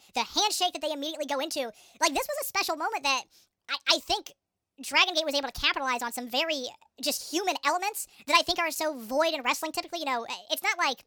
the handshake that they immediately go into. Like this was a special moment that I I think Dragon Gate was able to capitalize on some very just human elements that I think are so void in wrestling. Typically, you know, it's not like